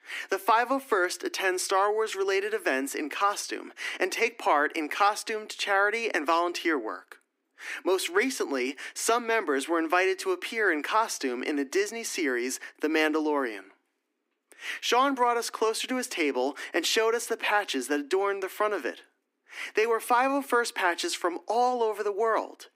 The 501st attend Star Wars-related events in costume and take part in costumed charity and volunteer work. Most recently, some members were invited to appear in costume in the Disney series, The Mandalorian. Sean brought us closer to his table and showed us the patches that adorned the front of it. They were 501st patches from all over the world,